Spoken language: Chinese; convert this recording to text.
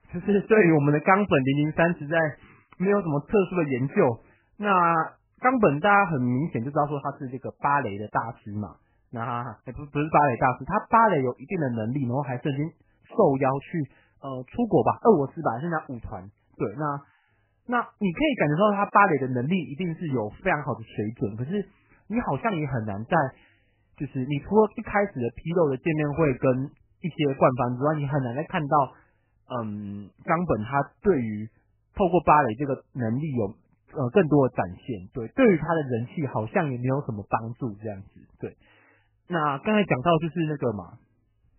就是对于我们的冈本零零三，实在没有什么特殊的研究。那冈本大家很明显就知道说他是这个芭蕾的大师嘛。那、欸、不不是芭蕾大师，他芭蕾有一定的能力，然后还是已经受邀去呃出国吧，俄罗斯吧，还是那舞团？对，那。那你可以感觉到他芭蕾的能力一定是有非常好的水准，可是你好像也很难在，就是你除了一开始的披露的见面会跟一些官方之外，你很难在看到，嗯，冈本他对于透过芭蕾这个能力有呃更多的展现。对，对于他的人气好像也没有什么帮助这样子。对，那刚才讲到就是那个嘛